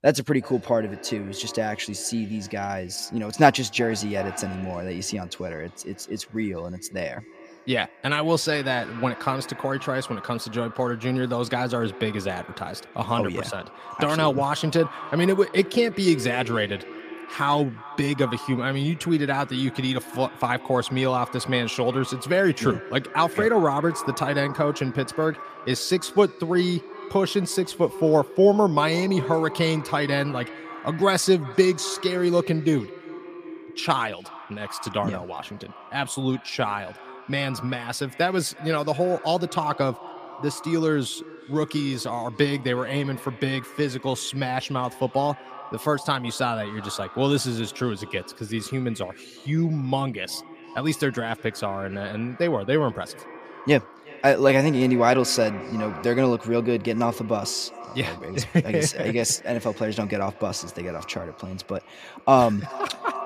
that's a pretty cool part of it too. Is just to actually see these guys. You know, it's not just jersey edits anymore that you see on Twitter. It's it's it's real and it's there. Yeah, and I will say that when it comes to Corey Trice, when it comes to Joey Porter Jr., those guys are as big as advertised, hundred oh, yeah. percent. Darnell Washington, I mean, it it can't be exaggerated. How big of a human? I mean, you tweeted out that you could eat a five course meal off this man's shoulders. It's very true. Like Alfredo yeah. Roberts, the tight end coach in Pittsburgh, is six foot three, pushing six foot four, former Miami Hurricane tight end, like aggressive, big, scary looking dude. Child next to Darnell yeah. Washington. Absolute child. Man's massive. That was, you know, the whole, all the talk of the Steelers. Rookies are big. They were aiming for big physical smash mouth football. The first time you saw that, you're just like, well, this is as true as it gets because these humans are humongous. At least their draft picks are. And and they were, they were impressive. Yeah. I, like I think Andy Weidel said, you know, they're going to look real good getting off the bus. I know, yeah. I guess, I, guess, I guess NFL players don't get off buses, they get off charter planes. But um